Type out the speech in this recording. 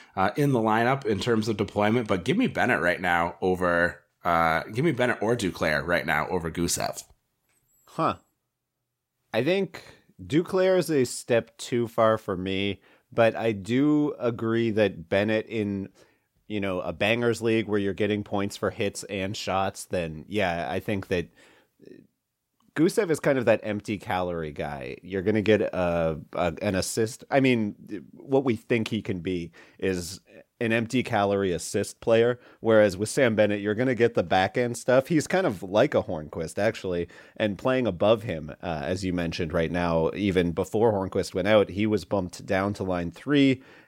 uh, in the lineup in terms of deployment. But give me Bennett right now over uh give me Bennett or Duclair right now over Gusev. Huh. I think Duclair is a step too far for me but I do agree that Bennett in you know a bangers league where you're getting points for hits and shots then yeah I think that Gusev is kind of that empty calorie guy. You're going to get a, a an assist. I mean, what we think he can be is an empty calorie assist player whereas with Sam Bennett you're going to get the back end stuff. He's kind of like a Hornquist actually and playing above him uh, as you mentioned right now even before Hornquist went out, he was bumped down to line 3